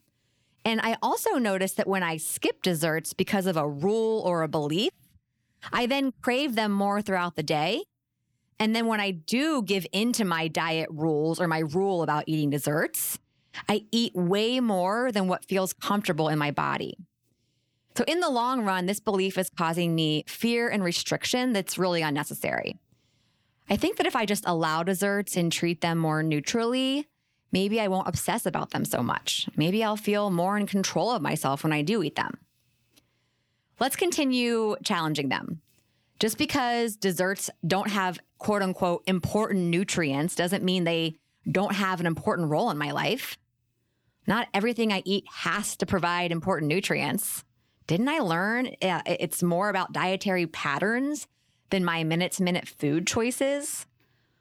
And I also notice that when I skip desserts because of a rule or a belief, I then crave them more throughout the day. And then when I do give into my diet rules or my rule about eating desserts, I eat way more than what feels comfortable in my body. So in the long run, this belief is causing me fear and restriction that's really unnecessary. I think that if I just allow desserts and treat them more neutrally, maybe I won't obsess about them so much. Maybe I'll feel more in control of myself when I do eat them. Let's continue challenging them. Just because desserts don't have quote unquote important nutrients doesn't mean they don't have an important role in my life. Not everything I eat has to provide important nutrients. Didn't I learn it's more about dietary patterns? Than my minute to minute food choices.